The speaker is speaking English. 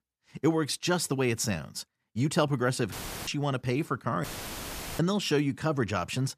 It works just the way it sounds. You tell Progressive much you want to pay for car and they'll show you coverage options